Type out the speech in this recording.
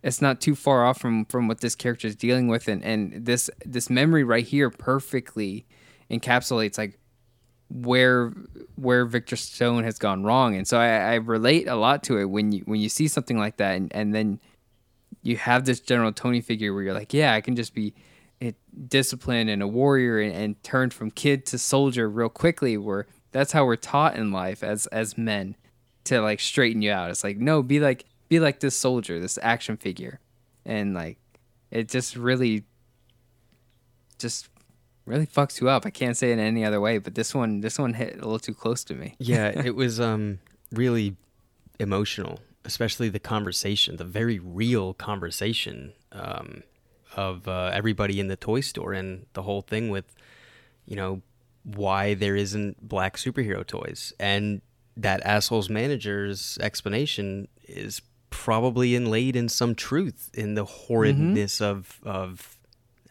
it's not too far off from from what this character is dealing with and and this this memory right here perfectly encapsulates like where where Victor Stone has gone wrong. And so I, I relate a lot to it when you when you see something like that and, and then you have this General Tony figure where you're like, yeah, I can just be it disciplined and a warrior and, and turned from kid to soldier real quickly. Where that's how we're taught in life as as men to like straighten you out. It's like, no, be like be like this soldier, this action figure. And like it just really just Really fucks you up. I can't say it in any other way. But this one, this one hit a little too close to me. yeah, it was um, really emotional, especially the conversation, the very real conversation um, of uh, everybody in the toy store and the whole thing with, you know, why there isn't black superhero toys, and that asshole's manager's explanation is probably inlaid in some truth in the horridness mm-hmm. of of